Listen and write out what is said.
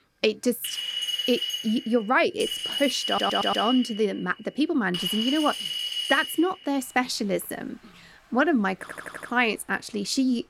it just it you're right it's pushed on to the the people managers and you know what that's not their specialism. One of my clients actually, she